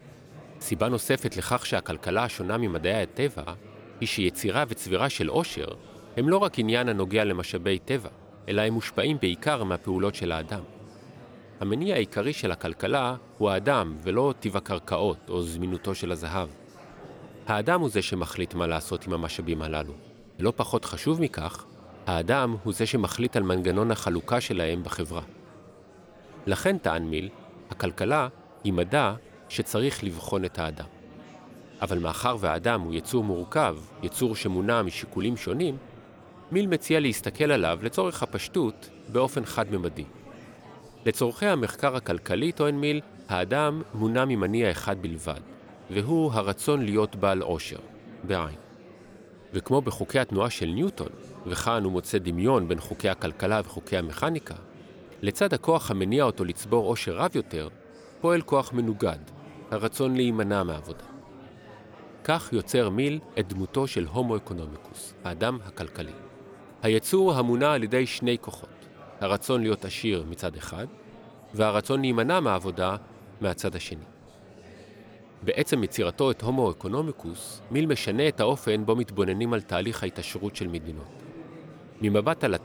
סיבה נוספת לכך שהכלכלה השונה ממדעי הטבע, היא שיצירה וצבירה של עושר הם לא רק עניין הנוגע למשאבי טבע, אלא הם מושפעים בעיקר מהפעולות של האדם. המניע העיקרי של הכלכלה הוא האדם, ולא טיב הקרקעות או זמינותו של הזהב. האדם הוא זה שמחליט מה לעשות עם המשאבים הללו, ולא פחות חשוב מכך, האדם הוא זה שמחליט על מנגנון החלוקה שלהם בחברה. לכן, טענמיל, הכלכלה היא מדע שצריך לבחון את האדם. אבל מאחר והאדם הוא יצור מורכב, יצור שמונע משיקולים שונים, מיל מציע להסתכל עליו לצורך הפשטות באופן חד-ממדי. לצורכי המחקר הכלכלי, טוען מיל, האדם מונע ממניע אחד בלבד, והוא הרצון להיות בעל עושר, בעין. וכמו בחוקי התנועה של ניוטון, וכאן הוא מוצא דמיון בין חוקי הכלכלה וחוקי המכניקה, לצד הכוח המניע אותו לצבור עושר רב יותר, פועל כוח מנוגד, הרצון להימנע מעבודה. כך יוצר מיל את דמותו של הומו-אקונומיקוס, האדם הכלכלי. היצור המונה על ידי שני כוחות, הרצון להיות עשיר מצד אחד, והרצון להימנע מהעבודה מהצד השני. בעצם מצירתו את הומו-אקונומיקוס, מיל משנה את האופן בו מתבוננים על תהליך ההתעשרות של מדינות. ממבט על